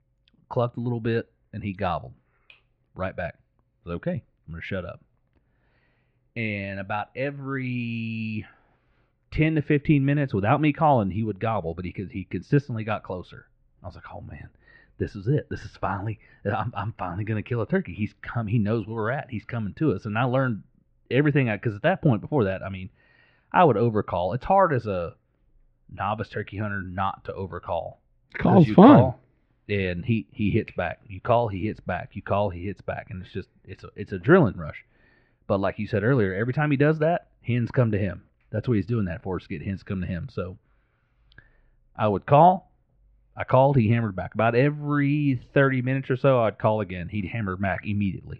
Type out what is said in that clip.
clucked a little bit, and he gobbled right back. I said, okay, I'm gonna shut up. And about every ten to fifteen minutes, without me calling, he would gobble. But he could, he consistently got closer. I was like, "Oh man, this is it! This is finally! I'm I'm finally gonna kill a turkey." He's come. He knows where we're at. He's coming to us. And I learned everything because at that point before that, I mean, I would overcall. It's hard as a novice turkey hunter not to overcall. Calls fun. Call and he he hits back. You call, he hits back. You call, he hits back. And it's just it's a, it's a drilling rush. But like you said earlier, every time he does that, hens come to him. That's what he's doing that for, us get hens come to him. So I would call. I called. He hammered back. About every 30 minutes or so, I'd call again. He'd hammer back immediately.